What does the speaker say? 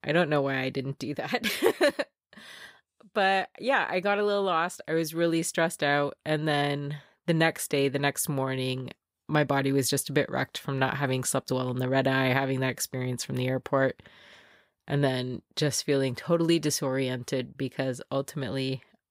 I don't know why I didn't do that. But yeah, I got a little lost. I was really stressed out. And then the next day, the next morning, my body was just a bit wrecked from not having slept well in the red eye, having that experience from the airport. And then just feeling totally disoriented because ultimately